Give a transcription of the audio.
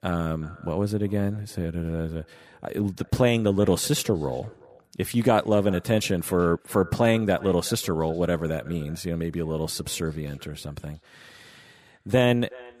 um, what was it again I said, uh, uh, playing the little sister role if you got love and attention for, for playing that little sister role whatever that means you know maybe a little subservient or something then